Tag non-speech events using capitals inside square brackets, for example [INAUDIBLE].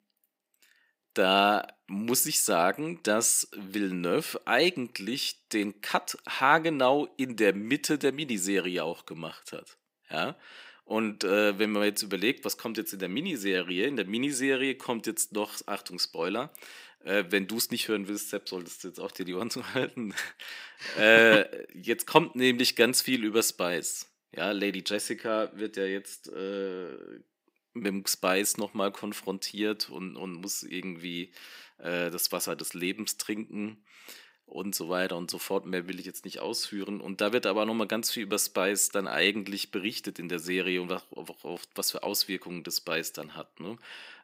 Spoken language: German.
da muss ich sagen, dass Villeneuve eigentlich den Cut Hagenau in der Mitte der Miniserie auch gemacht hat. Ja? Und äh, wenn man jetzt überlegt, was kommt jetzt in der Miniserie, in der Miniserie kommt jetzt noch, Achtung, Spoiler. Äh, wenn du es nicht hören willst, Sepp solltest du jetzt auch dir die Ohren zu halten. [LACHT] äh, [LACHT] jetzt kommt nämlich ganz viel über Spice. Ja, Lady Jessica wird ja jetzt äh, mit dem Spice nochmal konfrontiert und, und muss irgendwie äh, das Wasser des Lebens trinken und so weiter und so fort. Mehr will ich jetzt nicht ausführen. Und da wird aber nochmal ganz viel über Spice dann eigentlich berichtet in der Serie und was, was für Auswirkungen das Spice dann hat. Ne? Äh,